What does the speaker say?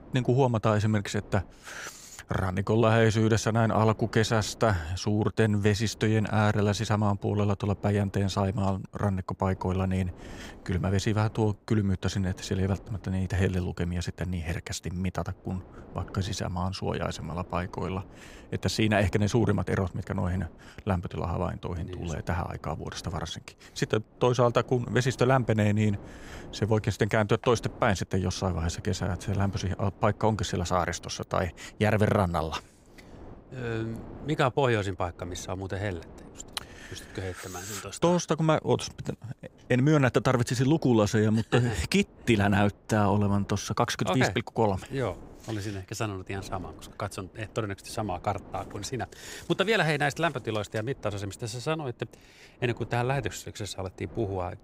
niin kuin huomataan esimerkiksi, että Rannikon läheisyydessä näin alkukesästä suurten vesistöjen äärellä sisämaan puolella tuolla päjänteen Saimaan rannikkopaikoilla, niin kylmä vesi vähän tuo kylmyyttä sinne, että siellä ei välttämättä niitä hellelukemia sitten niin herkästi mitata kuin vaikka sisämaan suojaisemmalla paikoilla. Että siinä ehkä ne suurimmat erot, mitkä noihin lämpötilahavaintoihin niin. tulee tähän aikaan vuodesta varsinkin. Sitten toisaalta, kun vesistö lämpenee, niin se voi sitten kääntyä toistepäin sitten jossain vaiheessa kesää, että se lämpösi paikka onkin siellä saaristossa tai järven rannalla. Öö, mikä on pohjoisin paikka, missä on muuten hellettä? Pystytkö heittämään tuosta? kun mä, oot, en myönnä, että tarvitsisi lukulaseja, mutta Kittilä näyttää olevan tuossa 25,3. Joo, olisin ehkä sanonut ihan saman, koska katson todennäköisesti samaa karttaa kuin sinä. Mutta vielä hei näistä lämpötiloista ja mittausasemista. Sä sanoit, että ennen kuin tähän lähetyksessä alettiin puhua